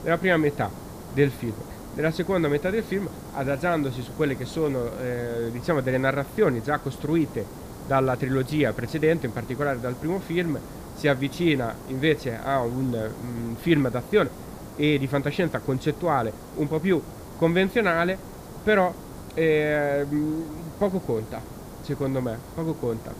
nella prima metà. Del film. Nella seconda metà del film adagiandosi su quelle che sono eh, diciamo delle narrazioni già costruite dalla trilogia precedente in particolare dal primo film si avvicina invece a un mm, film d'azione e di fantascienza concettuale un po' più convenzionale però eh, poco conta secondo me poco conta